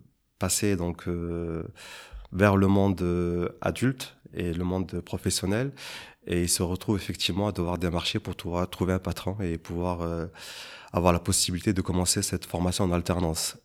passer donc euh, vers le monde adulte et le monde professionnel. Et ils se retrouvent effectivement à devoir démarcher pour trouver un patron et pouvoir avoir la possibilité de commencer cette formation en alternance.